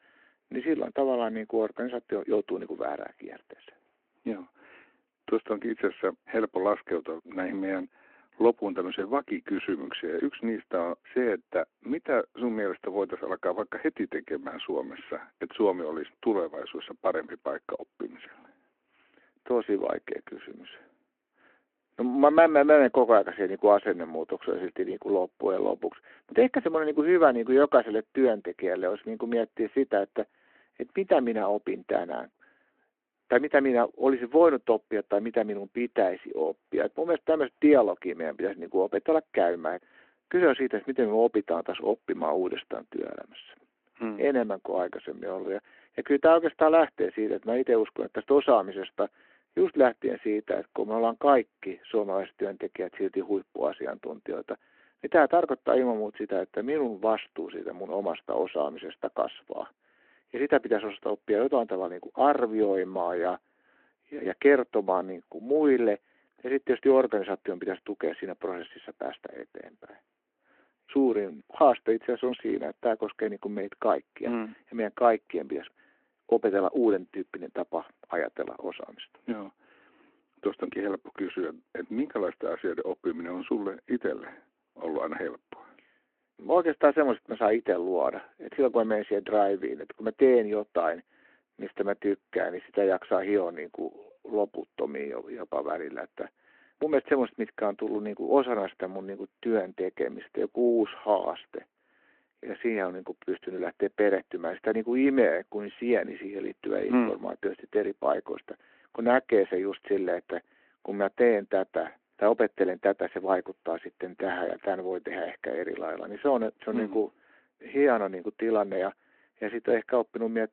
niin silloin tavallaan niin kuin organisaatio joutuu niin väärään kierteeseen. Joo. Tuosta onkin itse asiassa helppo laskeutua näihin meidän – lopuun tämmöiseen vakikysymykseen. yksi niistä on se, että mitä sun mielestä voitaisiin alkaa vaikka heti tekemään Suomessa, että Suomi olisi tulevaisuudessa parempi paikka oppimiselle? Tosi vaikea kysymys. No, mä, mä, mä menen koko ajan siihen silti niin kuin loppujen lopuksi. Mutta ehkä semmoinen hyvä niin jokaiselle työntekijälle olisi miettiä sitä, että, että mitä minä opin tänään. Tai mitä minä olisin voinut oppia tai mitä minun pitäisi oppia. Että mun mielestä tämmöistä dialogia meidän pitäisi niin opetella käymään. Kyse on siitä, että miten me opitaan taas oppimaan uudestaan työelämässä. Hmm. Enemmän kuin aikaisemmin ollut. Ja kyllä tämä oikeastaan lähtee siitä, että mä itse uskon, että tästä osaamisesta, just lähtien siitä, että kun me ollaan kaikki suomalaiset työntekijät silti huippuasiantuntijoita, niin tämä tarkoittaa ilman muuta sitä, että minun vastuu siitä mun omasta osaamisesta kasvaa. Ja sitä pitäisi osata oppia jotain tavalla niin arvioimaan ja, ja, ja kertomaan niin muille. Ja sitten tietysti organisaation pitäisi tukea siinä prosessissa päästä eteenpäin. Suurin haaste itse asiassa on siinä, että tämä koskee niin meitä kaikkia. Hmm. Ja meidän kaikkien pitäisi opetella uuden tyyppinen tapa ajatella osaamista. Joo. Tuosta onkin helppo kysyä, että minkälaista asioiden oppiminen on sulle itselle ollut aina helppoa? Oikeastaan että mä saan itse luoda. Et silloin kun mä menen siihen driveiin, että kun mä teen jotain, mistä mä tykkään, niin sitä jaksaa hioon niin loputtomiin jopa välillä. Että mun mielestä semmoiset, mitkä on tullut niin kuin osana sitä mun niin kuin työn tekemistä, joku uusi haaste. Ja siihen on niin kuin pystynyt lähteä perehtymään. Sitä niin kuin imee kuin sieni siihen liittyvä informaatioista hmm. eri paikoista. Kun näkee se just silleen, että kun mä teen tätä tai opettelen että tätä, se vaikuttaa sitten tähän ja tämän voi tehdä ehkä eri lailla. Niin se on, se on mm-hmm. niin kuin hieno niin kuin tilanne ja, ja sitten on ehkä oppinut